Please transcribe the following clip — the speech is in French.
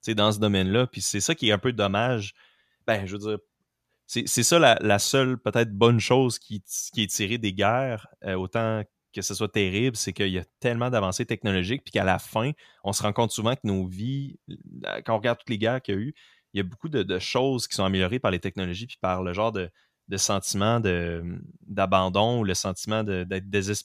dans ce domaine-là. Puis c'est ça qui est un peu dommage. Ben, je veux dire. C'est, c'est ça la, la seule peut-être bonne chose qui, qui est tirée des guerres. Euh, autant que que ce soit terrible, c'est qu'il y a tellement d'avancées technologiques, puis qu'à la fin, on se rend compte souvent que nos vies, quand on regarde toutes les guerres qu'il y a eu, il y a beaucoup de, de choses qui sont améliorées par les technologies, puis par le genre de, de sentiment de, d'abandon ou le sentiment de, d'être